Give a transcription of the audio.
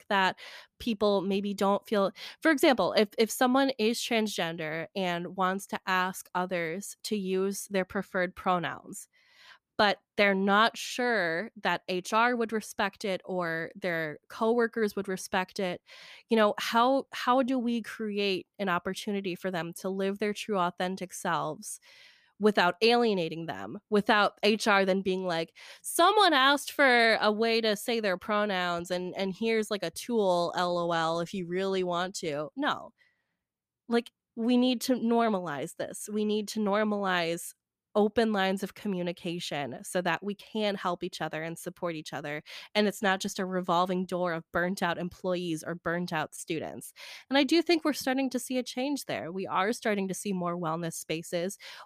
that people maybe don't feel for example if, if someone is transgender and wants to ask others to use their preferred pronouns but they're not sure that hr would respect it or their co-workers would respect it you know how how do we create an opportunity for them to live their true authentic selves without alienating them without hr then being like someone asked for a way to say their pronouns and and here's like a tool lol if you really want to no like we need to normalize this we need to normalize open lines of communication so that we can help each other and support each other and it's not just a revolving door of burnt out employees or burnt out students and i do think we're starting to see a change there we are starting to see more wellness spaces